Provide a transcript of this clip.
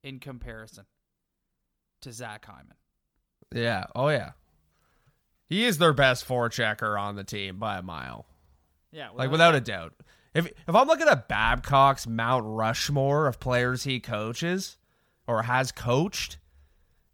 in comparison to Zach Hyman. Yeah. Oh, yeah. He is their best four checker on the team by a mile. Yeah. Without like without a doubt. If, if I'm looking at Babcock's Mount Rushmore of players he coaches or has coached.